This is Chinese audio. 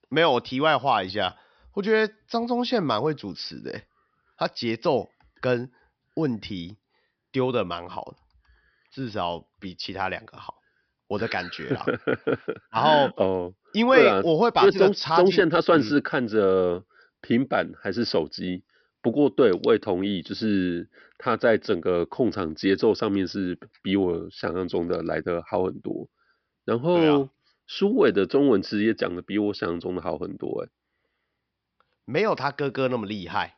？没有，我题外话一下，我觉得张宗宪蛮会主持的，他节奏跟问题。丢的蛮好的，至少比其他两个好，我的感觉啊。然后，哦、oh,，因为我会把中,中线，他算是看着平板还是手机？嗯、不过，对，我也同意，就是他在整个控场节奏上面是比我想象中的来的好很多。然后，苏、啊、伟的中文其实也讲的比我想象中的好很多、欸，诶。没有他哥哥那么厉害